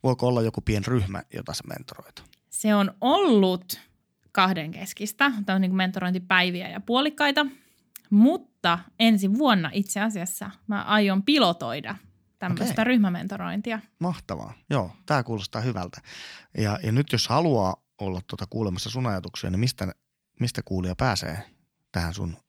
voiko olla joku pien ryhmä, jota sä mentoroit? Se on ollut kahdenkeskistä. Tämä on niin kuin mentorointipäiviä ja puolikkaita, mutta ensi vuonna itse asiassa mä aion pilotoida tämmöistä Okei. ryhmämentorointia. Mahtavaa. Joo, tämä kuulostaa hyvältä. Ja, ja, nyt jos haluaa olla tuota kuulemassa sun ajatuksia, niin mistä, mistä kuulija pääsee tähän sun,